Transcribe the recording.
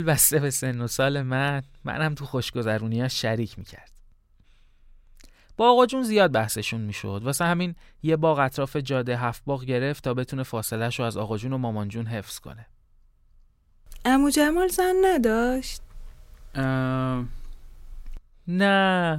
بسته به سن و سال من منم تو خوشگذرونی شریک میکرد با آقا جون زیاد بحثشون می شود. واسه همین یه باغ اطراف جاده هفت باغ گرفت تا بتونه فاصله شو از آقاجون و مامان جون حفظ کنه امو جمال زن نداشت؟ اه... نه